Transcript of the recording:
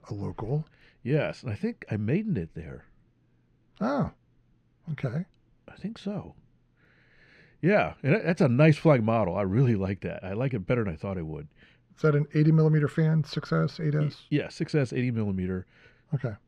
a local. Yes, and I think I made it there. Oh, okay. I think so. Yeah, and that's a nice flag model. I really like that. I like it better than I thought it would. Is that an 80 millimeter fan? 6S, 8S? Yeah, 6S, 80 millimeter.